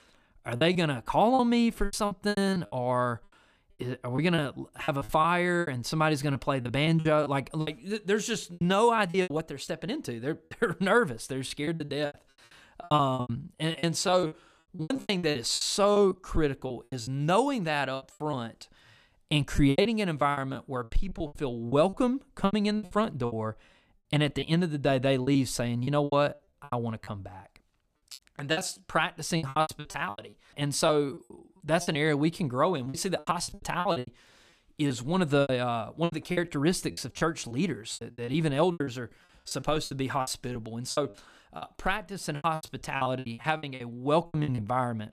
are they going to call on me for something or are we going to have a fire and somebody's going to play the banjo? Like, like th- there's just no idea what they're stepping into. They're, they're nervous. They're scared to death. Um, and, and so one thing that is so critical is knowing that up front and creating an environment where people feel welcome coming in the front door. And at the end of the day, they leave saying, you know what? I want to come back and that's practicing hospitality and so that's an area we can grow in we see that hospitality is one of the, uh, one of the characteristics of church leaders that, that even elders are supposed to be hospitable and so uh, practice and hospitality having a welcoming